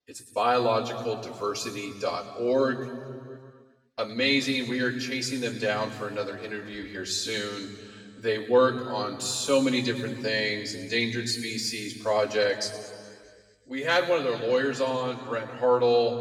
It's biologicaldiversity.org. Amazing. We are chasing them down for another interview here soon. They work on so many different things, endangered species projects. We had one of their lawyers on, Brent Hartle,